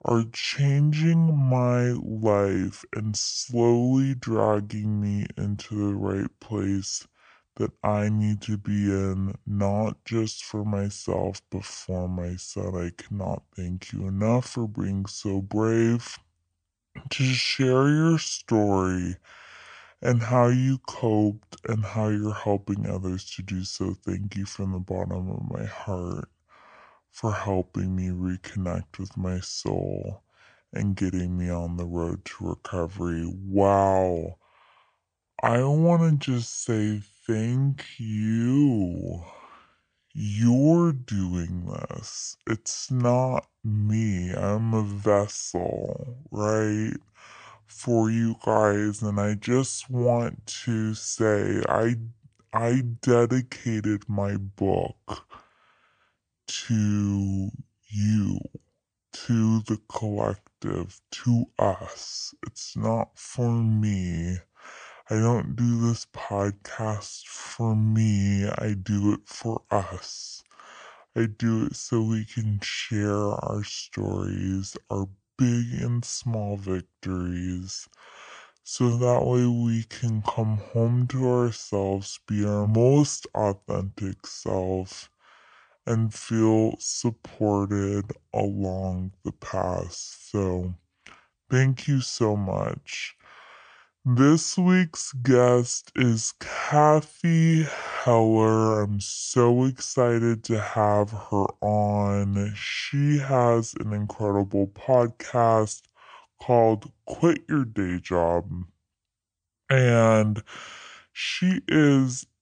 Are changing my life and slowly dragging me into the right place that I need to be in, not just for myself, but for my son. I cannot thank you enough for being so brave to share your story and how you coped and how you're helping others to do so. Thank you from the bottom of my heart for helping me reconnect with my soul and getting me on the road to recovery. Wow. I wanna just say thank you. You're doing this. It's not me. I'm a vessel, right? For you guys and I just want to say I I dedicated my book to you, to the collective, to us. It's not for me. I don't do this podcast for me. I do it for us. I do it so we can share our stories, our big and small victories so that way we can come home to ourselves be our most authentic self. And feel supported along the path. So, thank you so much. This week's guest is Kathy Heller. I'm so excited to have her on. She has an incredible podcast called Quit Your Day Job. And she is